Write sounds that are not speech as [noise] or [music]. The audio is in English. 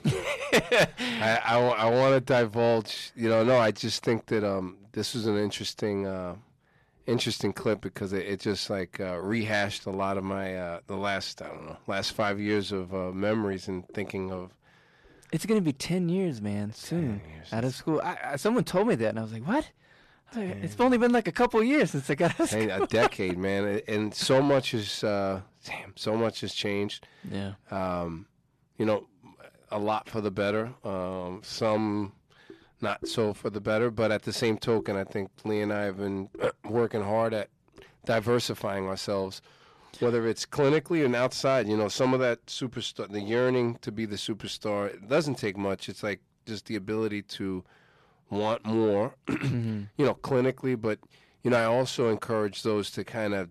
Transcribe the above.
[laughs] I, I, I want to divulge, you know, no, I just think that um, this was an interesting, uh, interesting clip because it, it just like uh, rehashed a lot of my, uh, the last, I don't know, last five years of uh, memories and thinking of. It's going to be 10 years, man, soon. Out of school. school. I, I, someone told me that and I was like, what? Ten. It's only been like a couple of years since I got ten, out of school. [laughs] a decade, man. And so much is, uh, damn, so much has changed. Yeah. Um, you know, a lot for the better, um, some not so for the better, but at the same token, i think lee and i have been working hard at diversifying ourselves, whether it's clinically and outside, you know, some of that superstar, the yearning to be the superstar. it doesn't take much. it's like just the ability to want more, [clears throat] mm-hmm. you know, clinically, but, you know, i also encourage those to kind of